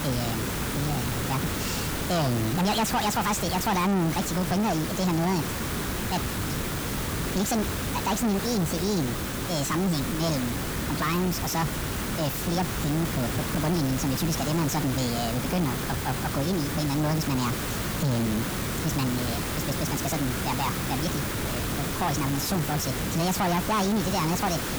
Øh, Dele af verden. Øh, jamen, jeg, jeg tror, jeg tror faktisk, det, jeg tror, der er nogle rigtig gode pointer i det her med, at, at det er ikke sådan, der, der er ikke sådan en en til en sammenhæng mellem compliance og så øh, flere penge på, på, på bundlinjen, som jo typisk er det man sådan vil øh, vil begynde at, at, at, at gå ind i på en eller anden måde, hvis man er øh, hvis man øh, hvis, hvis hvis man skal sådan være være være virkelig øh, hård i sin argumentation i forhold til, til det, jeg tror jeg jeg er enig i det der med. Jeg tror det,